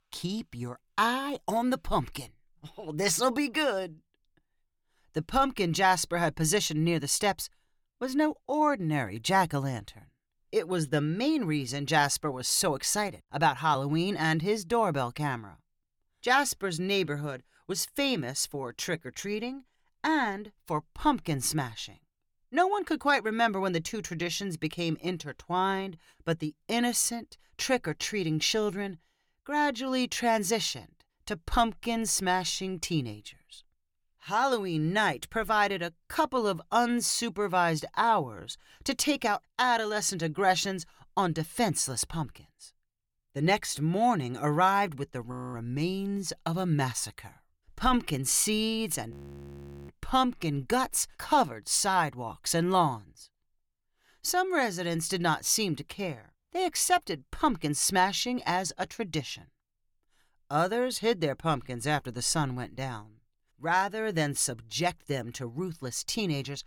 keep your eye on the pumpkin oh, this'll be good the pumpkin jasper had positioned near the steps was no ordinary jack o' lantern. It was the main reason Jasper was so excited about Halloween and his doorbell camera. Jasper's neighborhood was famous for trick or treating and for pumpkin smashing. No one could quite remember when the two traditions became intertwined, but the innocent trick or treating children gradually transitioned to pumpkin smashing teenagers. Halloween night provided a couple of unsupervised hours to take out adolescent aggressions on defenseless pumpkins. The next morning arrived with the remains of a massacre. Pumpkin seeds and pumpkin guts covered sidewalks and lawns. Some residents did not seem to care. They accepted pumpkin smashing as a tradition. Others hid their pumpkins after the sun went down. Rather than subject them to ruthless teenagers,